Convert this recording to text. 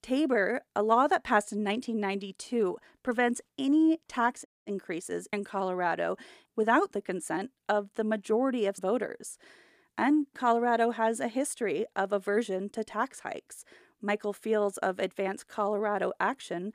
Tabor, a law that passed in 1992, prevents any tax increases in Colorado without the consent of the majority of voters. And Colorado has a history of aversion to tax hikes. Michael Fields of Advanced Colorado Action,